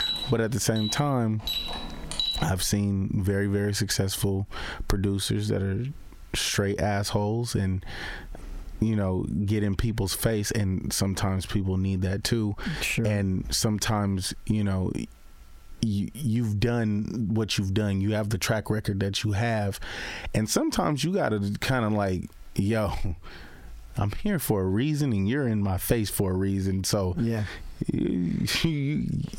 But at the same time, I've seen very very successful producers that are straight assholes and you know get in people's face and sometimes people need that too sure. and sometimes you know you you've done what you've done you have the track record that you have and sometimes you gotta kind of like yo i'm here for a reason and you're in my face for a reason so yeah